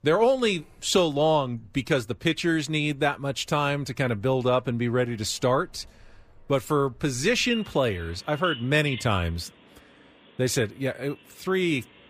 they're only so long because the pitchers need that much time to kind of build up and be ready to start but for position players i've heard many times they said yeah three